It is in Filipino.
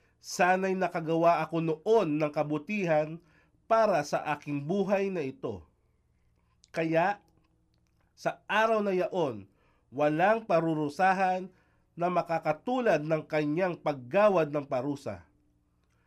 sanay nakagawa ako noon ng kabutihan para sa aking buhay na ito. Kaya sa araw na yaon, walang parurusahan na makakatulad ng kanyang paggawad ng parusa.